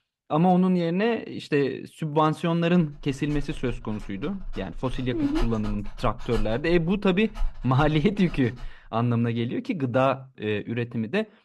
Ama onun yerine işte sübvansiyonların kesilmesi söz konusuydu. Yani fosil yakıt kullanımının traktörlerde. E bu tabii maliyet yükü anlamına geliyor ki gıda üretimi de